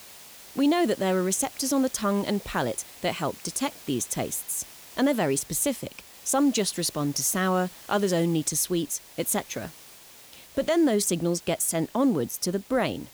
We know that there are receptors on the tongue and palate that help detect these tastes, and they're very specific. Some just respond to sour, others only to sweet, etc. But then those signals get sent onwards to the brain.